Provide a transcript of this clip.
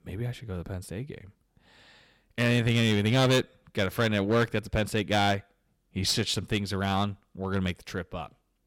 "Maybe I should go to the Penn State game." Anything, anything of it. Got a friend at work that's a Penn State guy. He switched some things around. We're gonna make the trip up.